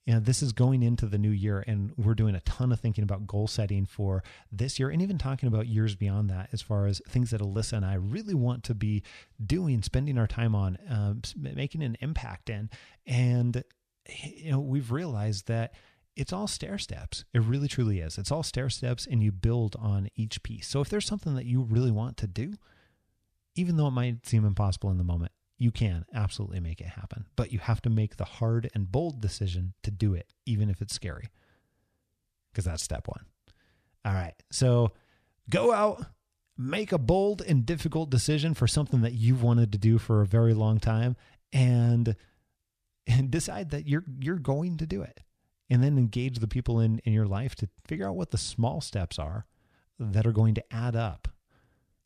And this is going into the new year, and we're doing a ton of thinking about goal setting for this year, and even talking about years beyond that, as far as things that Alyssa and I really want to be doing, spending our time on, uh, making an impact in. And you know, we've realized that it's all stair steps. It really, truly is. It's all stair steps, and you build on each piece. So if there's something that you really want to do, even though it might seem impossible in the moment. You can absolutely make it happen, but you have to make the hard and bold decision to do it, even if it's scary. Cause that's step one. All right. So go out, make a bold and difficult decision for something that you've wanted to do for a very long time, and, and decide that you're you're going to do it. And then engage the people in, in your life to figure out what the small steps are that are going to add up